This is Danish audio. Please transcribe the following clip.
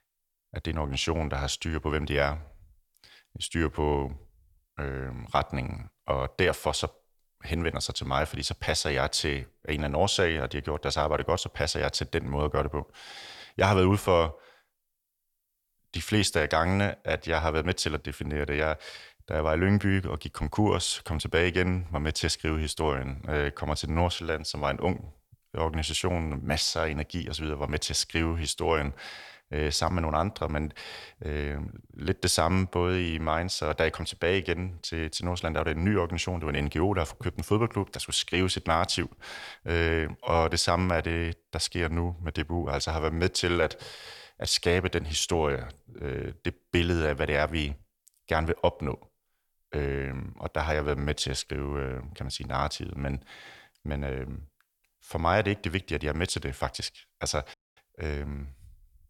at det er en organisation, der har styr på, hvem de er. En styr på. Øh, retningen, og derfor så henvender sig til mig, fordi så passer jeg til en eller anden årsag, og de har gjort deres arbejde godt, så passer jeg til den måde at gøre det på. Jeg har været ude for de fleste af gangene, at jeg har været med til at definere det. Jeg, da jeg var i Lyngby og gik konkurs, kom tilbage igen, var med til at skrive historien, jeg kommer til Nordsjælland, som var en ung organisation med masser af energi og så videre, var med til at skrive historien sammen med nogle andre, men øh, lidt det samme både i Mainz, og da jeg kom tilbage igen til, til Nordsjælland, der var det en ny organisation, det var en NGO, der har købt en fodboldklub, der skulle skrive sit narrativ, øh, og det samme er det, der sker nu med DBU, altså jeg har været med til at, at skabe den historie, øh, det billede af, hvad det er, vi gerne vil opnå, øh, og der har jeg været med til at skrive, øh, kan man sige, narrativet, men, men øh, for mig er det ikke det vigtige, at jeg er med til det, faktisk. Altså, øh,